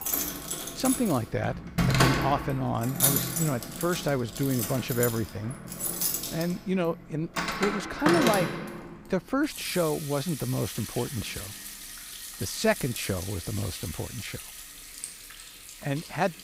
something like that. I think off and on. I was, you know, at first I was doing a bunch of everything, and you know, and it was kind of like. The first show wasn't the most important show. The second show was the most important show. And had